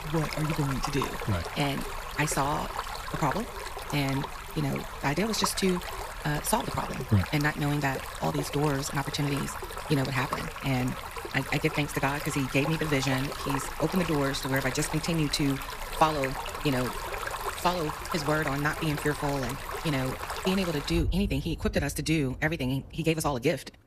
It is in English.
"What are you going to do?" Right. And I saw a problem, and you know, the idea was just to. Uh, solve the problem right. and not knowing that all these doors and opportunities you know would happen and i, I give thanks to god because he gave me the vision he's opened the doors to where if i just continue to follow you know follow his word on not being fearful and you know being able to do anything he equipped us to do everything he, he gave us all a gift